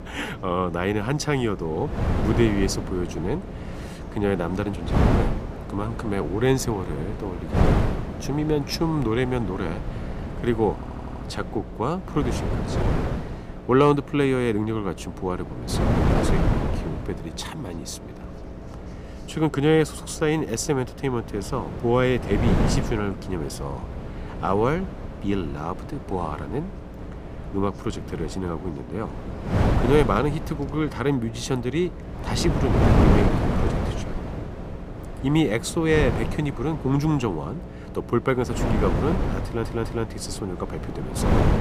어, 나이는 한창이어도 무대 위에서 보여주는 그녀의 남다른 존재감은 그만큼의 오랜 세월을 떠올리게 하는데요. 춤이면 춤, 노래면 노래, 그리고 작곡과 프로듀싱까지, 올라운드 플레이어의 능력을 갖춘 보아를 보면서 가수의 꿈을 키운 후배들이 참 많이 있습니다. 최근 그녀의 소속사인 SM엔터테인먼트에서 보아의 데뷔 20주년을 기념해서 Our Beloved b 아라는 음악 프로젝트를 진행하고 있는데요. 그녀의 많은 히트곡을 다른 뮤지션들이 다시 부르는 리메이크 프로젝트죠. 이미 엑소의 백현이 부른 공중정원, 또 볼빨간사춘기가 부른 아틀란티스 소녀가 발표되면서